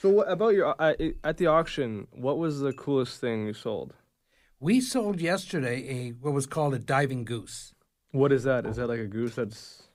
So, about your at the auction, what was the coolest thing you sold? We sold yesterday a what was called a diving goose. What is that? Is that like a goose that's?